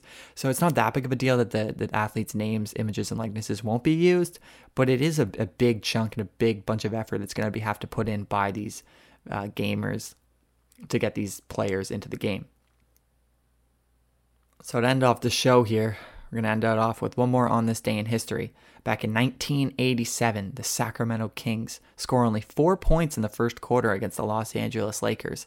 so it's not that big of a deal that the that athletes names images and likenesses won't be used but it is a, a big chunk and a big bunch of effort that's going to be have to put in by these uh, gamers to get these players into the game so to end off the show here we're gonna end out off with one more on this day in history. Back in 1987, the Sacramento Kings score only four points in the first quarter against the Los Angeles Lakers.